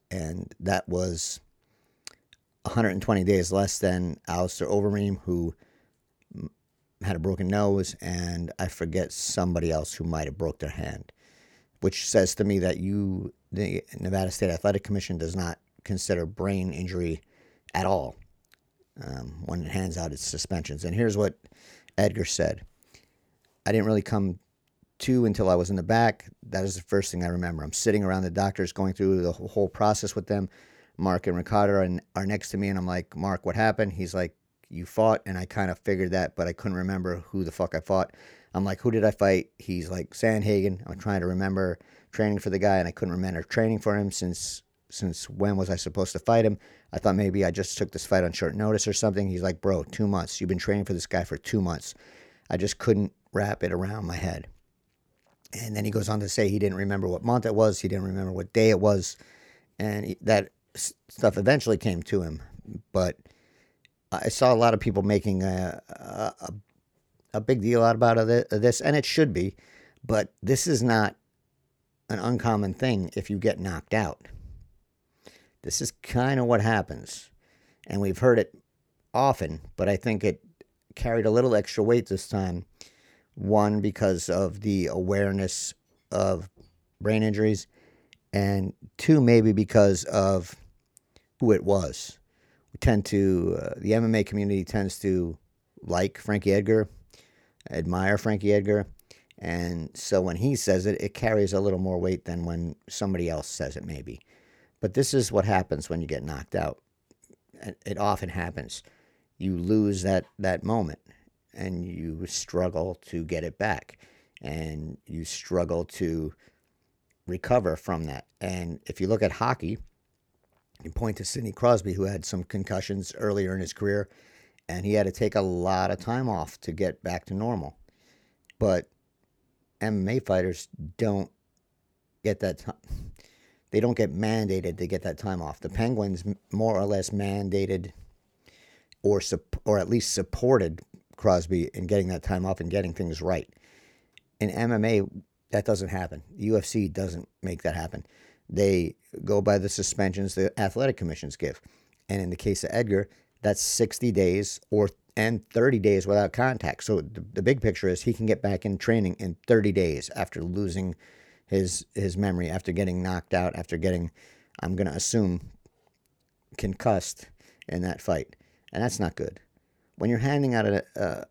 and that was 120 days less than alister Overream, who m- had a broken nose and i forget somebody else who might have broke their hand which says to me that you the nevada state athletic commission does not consider brain injury at all um, when it hands out its suspensions and here's what edgar said i didn't really come two until i was in the back that is the first thing i remember i'm sitting around the doctors going through the whole process with them mark and ricardo are next to me and i'm like mark what happened he's like you fought and i kind of figured that but i couldn't remember who the fuck i fought i'm like who did i fight he's like San hagen i'm trying to remember training for the guy and i couldn't remember training for him since since when was i supposed to fight him i thought maybe i just took this fight on short notice or something he's like bro two months you've been training for this guy for two months i just couldn't wrap it around my head and then he goes on to say he didn't remember what month it was, he didn't remember what day it was, and that stuff eventually came to him. But I saw a lot of people making a a a big deal out about this, and it should be. But this is not an uncommon thing if you get knocked out. This is kind of what happens, and we've heard it often. But I think it carried a little extra weight this time one because of the awareness of brain injuries and two maybe because of who it was we tend to uh, the mma community tends to like frankie edgar admire frankie edgar and so when he says it it carries a little more weight than when somebody else says it maybe but this is what happens when you get knocked out it often happens you lose that that moment and you struggle to get it back. And you struggle to recover from that. And if you look at hockey, you point to Sidney Crosby, who had some concussions earlier in his career, and he had to take a lot of time off to get back to normal. But MMA fighters don't get that time, they don't get mandated to get that time off. The Penguins more or less mandated, or, sup- or at least supported, Crosby and getting that time off and getting things right in MMA that doesn't happen. UFC doesn't make that happen. They go by the suspensions the athletic commissions give, and in the case of Edgar, that's sixty days or and thirty days without contact. So the, the big picture is he can get back in training in thirty days after losing his his memory after getting knocked out after getting I'm gonna assume concussed in that fight, and that's not good. When you're handing out a a,